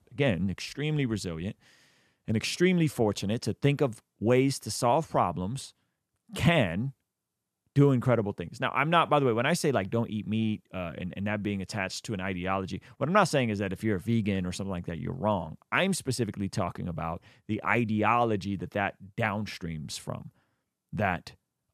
again, extremely resilient and extremely fortunate to think of ways to solve problems can. Do incredible things. Now, I'm not, by the way, when I say like don't eat meat uh, and, and that being attached to an ideology, what I'm not saying is that if you're a vegan or something like that, you're wrong. I'm specifically talking about the ideology that that downstreams from. That